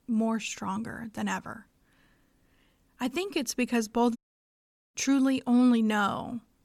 more stronger than ever. I think it's because both truly only know